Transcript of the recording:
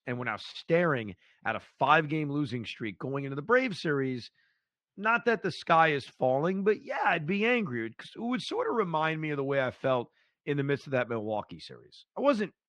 and were now staring at a five-game losing streak going into the Brave series. Not that the sky is falling, but yeah, I'd be angry because it would sort of remind me of the way I felt in the midst of that Milwaukee series. I wasn't